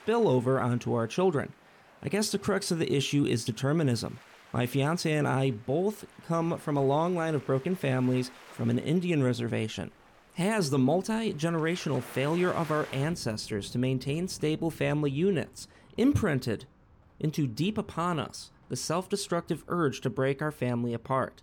over onto our children. I guess the crux of the issue is determinism. My fiance and I both come from a long line of broken families from an Indian reservation. Has the multi-generational failure of our ancestors to maintain stable family units imprinted into deep upon us the self-destructive urge to break our family apart?